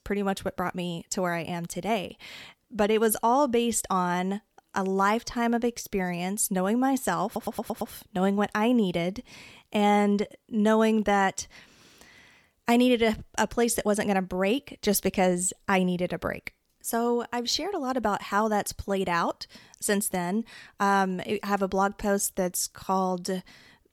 pretty much what brought me to where I am today. But it was all based on, a lifetime of experience knowing myself, knowing what I needed, and knowing that I needed a, a place that wasn't going to break just because I needed a break. So I've shared a lot about how that's played out since then. Um, I have a blog post that's called